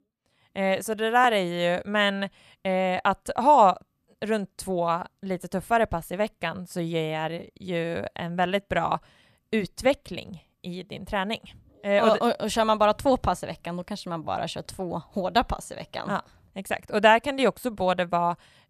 Så det där är ju, men att ha runt två lite tuffare pass i veckan så ger ju en väldigt bra utveckling i din träning. Och, och, det, och kör man bara två pass i veckan, då kanske man bara kör två hårda pass i veckan. Ja, exakt, och där kan det ju också både vara